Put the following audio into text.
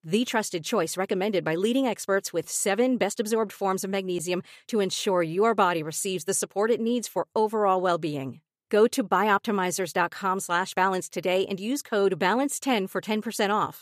the trusted choice recommended by leading experts with 7 best absorbed forms of magnesium to ensure your body receives the support it needs for overall well-being. Go to biooptimizers.com/balance today and use code BALANCE10 for 10% off.